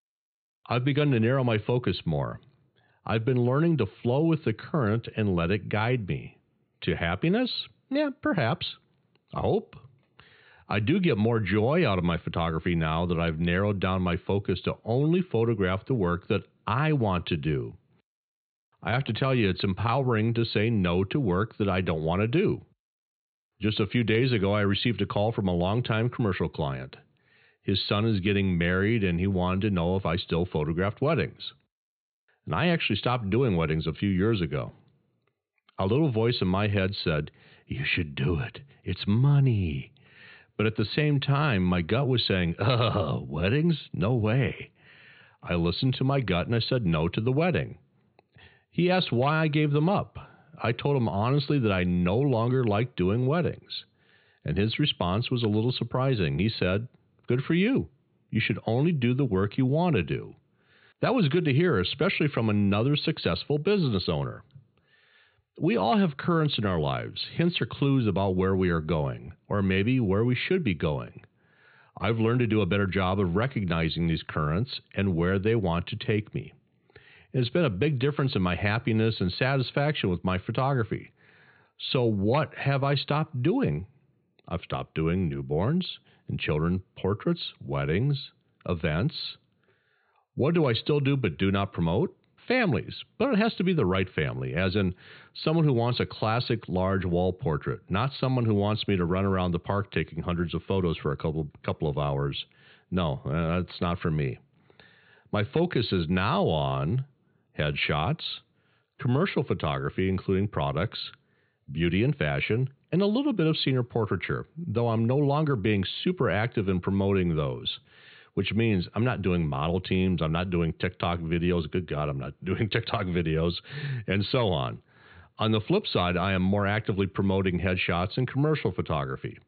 I've begun to narrow my focus more I've been learning to flow with the current and let it guide me to happiness yeah perhaps I hope I do get more joy out of my photography now that I've narrowed down my focus to only photograph the work that I want to do. I have to tell you, it's empowering to say no to work that I don't want to do. Just a few days ago, I received a call from a longtime commercial client. His son is getting married, and he wanted to know if I still photographed weddings. And I actually stopped doing weddings a few years ago. A little voice in my head said, You should do it. It's money. But at the same time, my gut was saying, Ugh, weddings? No way. I listened to my gut and I said no to the wedding. He asked why I gave them up. I told him honestly that I no longer liked doing weddings. And his response was a little surprising. He said, Good for you. You should only do the work you want to do. That was good to hear, especially from another successful business owner. We all have currents in our lives, hints or clues about where we are going, or maybe where we should be going. I've learned to do a better job of recognizing these currents and where they want to take me. It has been a big difference in my happiness and satisfaction with my photography. So what have I stopped doing? I've stopped doing newborns and children portraits, weddings, events. What do I still do but do not promote? families but it has to be the right family as in someone who wants a classic large wall portrait not someone who wants me to run around the park taking hundreds of photos for a couple couple of hours no that's not for me my focus is now on headshots commercial photography including products beauty and fashion and a little bit of senior portraiture though i'm no longer being super active in promoting those Which means I'm not doing model teams. I'm not doing TikTok videos. Good God, I'm not doing TikTok videos and so on. On the flip side, I am more actively promoting headshots and commercial photography.